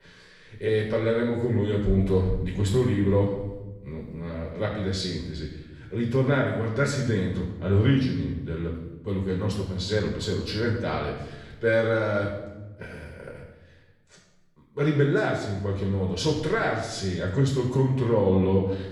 e parleremo con lui appunto di questo libro una rapida sintesi, ritornare a guardarsi dentro alle origini del quello che è il nostro pensiero, il pensiero occidentale per eh, eh, ribellarsi in qualche modo, sottrarsi a questo controllo